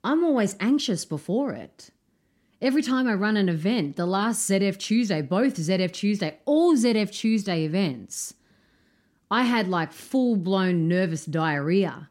I'm always anxious before it. Every time I run an event, the last ZF Tuesday, both ZF Tuesday, all ZF Tuesday events, I had like full blown nervous diarrhea.